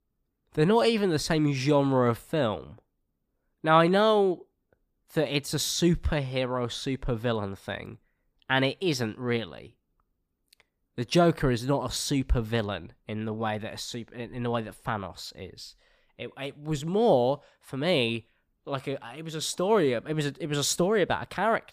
not even the same genre of film. Now I know that it's a superhero supervillain thing, and it isn't really. The Joker is not a supervillain in the way that a super in the way that Thanos is. It it was more for me, like a, it was a story. It was a it was a story about a